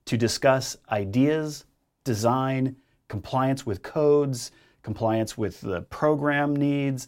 to discuss ideas, design, compliance with codes, compliance with the program needs,